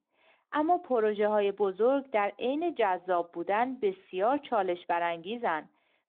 اما پروژه های بزرگ در عین جذاب بودن بسیار چالش برانگیزن